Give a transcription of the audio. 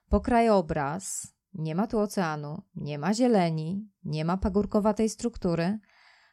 po krajobraz, nie ma tu oceanu, nie ma zieleni, nie ma pagórkowatej struktury.